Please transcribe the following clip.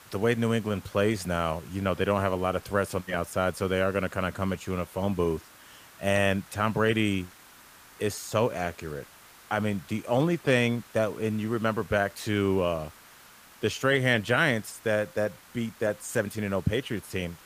the way New England plays now, you know, they don't have a lot of threats on the outside, so they are going to kind of come at you in a phone booth. And Tom Brady is so accurate. I mean, the only thing that, and you remember back to uh, the Strahan Giants that that beat that 17 and 0 Patriots team,